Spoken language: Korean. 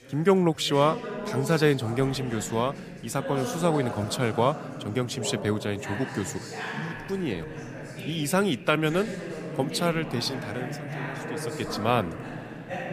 김경록 씨와 당사자인 정경심 교수와 이 사건을 수사하고 있는 검찰과 정경심 씨의 배우자인 조국 교수 이 뿐이에요. 이 이상이 있다면 검찰을 대신 다른 선택을 할 수도 있었겠지만